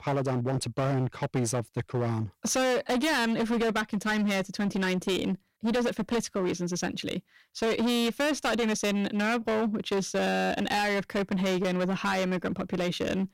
want to burn copies of the Quran? So again, if we go back in time here to 2019 he does it for political reasons, essentially. So he first started doing this in Nørrebro, which is uh, an area of Copenhagen with a high immigrant population,